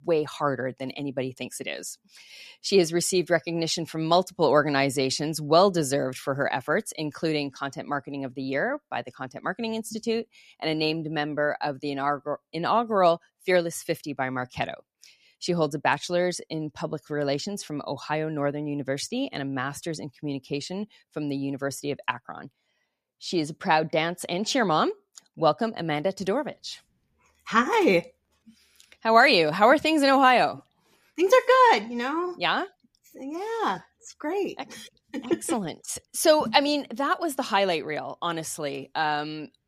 way harder than anybody thinks it is. She has received recognition from multiple organizations well deserved for her efforts, including Content Marketing of the Year by the Content Marketing Institute and a named member of the inaugural Fearless 50 by Marketo. She holds a bachelor's in public relations from Ohio Northern University and a master's in communication from the University of Akron. She is a proud dance and cheer mom. Welcome, Amanda Todorovich. Hi. How are you? How are things in Ohio? Things are good, you know? Yeah. Yeah, it's great. Excellent. so, I mean, that was the highlight reel, honestly. Um,